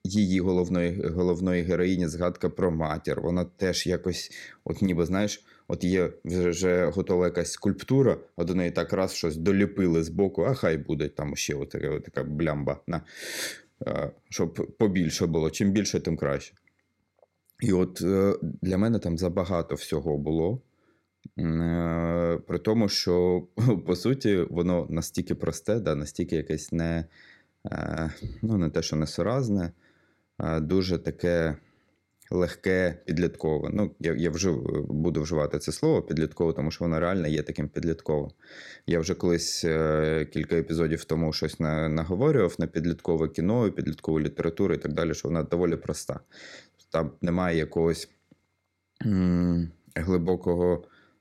її головної, головної героїні згадка про матір. Вона теж якось От ніби, знаєш, от є вже, вже готова якась скульптура, а до неї так раз щось доліпили з боку, а хай буде там ще ось така, ось така блямба. На, щоб побільше було, чим більше, тим краще. І от для мене там забагато всього було, при тому що, по суті, воно настільки просте, да, настільки якесь не, ну, не те, що несоразне, дуже таке легке, підліткове. Ну, я, я вже буду вживати це слово підліткове, тому що воно реально є таким підлітковим. Я вже колись кілька епізодів тому щось наговорював на підліткове кіно, підліткову літературу і так далі, що вона доволі проста. Там немає якогось глибокого